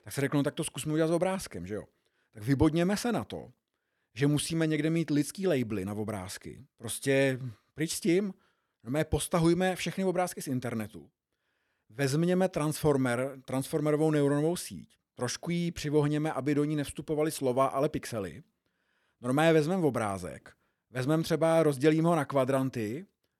tak se řeknu, tak to zkusme udělat s obrázkem, že jo? Tak vybodněme se na to, že musíme někde mít lidský labely na obrázky. Prostě pryč s tím, no my postahujme všechny obrázky z internetu. Vezměme transformer, transformerovou neuronovou síť, trošku ji přivohněme, aby do ní nevstupovaly slova, ale pixely. Normálně vezmeme obrázek, vezmeme třeba rozdělíme ho na kvadranty,